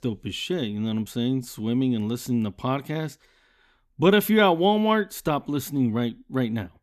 dope as shit you know what i'm saying swimming and listening to podcasts but if you're at walmart stop listening right right now